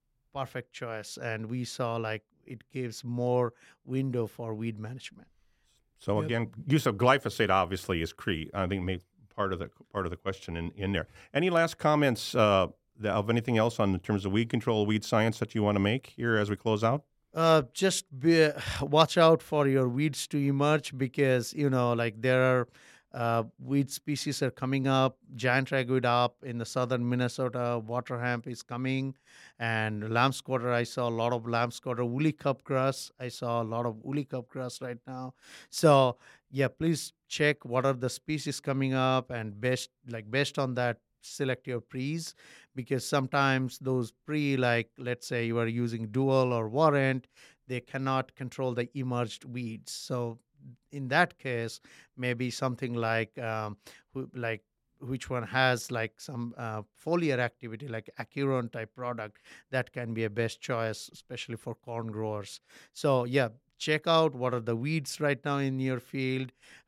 perfect choice. And we saw like it gives more window for weed management. So yep. again, use of glyphosate obviously is Cree. I think made part of the part of the question in in there. Any last comments uh, of anything else on in terms of weed control, weed science that you want to make here as we close out? Uh, just be uh, watch out for your weeds to emerge because you know like there are. Uh, weed species are coming up, giant ragweed up in the southern Minnesota, water hemp is coming, and lamb squatter, I saw a lot of lamb squatter, woolly cup grass, I saw a lot of woolly cup grass right now. So, yeah, please check what are the species coming up, and based, like based on that, select your pre's, because sometimes those pre, like, let's say you are using dual or warrant, they cannot control the emerged weeds, so... In that case, maybe something like um, like which one has like some uh, foliar activity, like Acuron type product, that can be a best choice, especially for corn growers. So yeah, check out what are the weeds right now in your field.